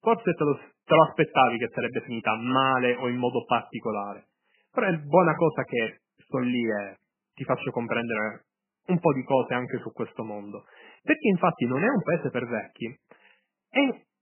forse te lo, te lo aspettavi che sarebbe finita male o in modo particolare. Però è buona cosa che sto lì e ti faccio comprendere un po' di cose anche su questo mondo. Perché infatti non è un paese per vecchi. È